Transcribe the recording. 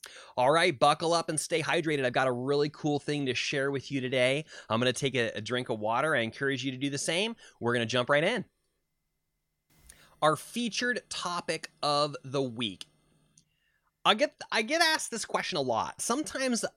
all right buckle up and stay hydrated i've got a really cool thing to share with you today i'm going to take a, a drink of water i encourage you to do the same we're going to jump right in our featured topic of the week i get i get asked this question a lot sometimes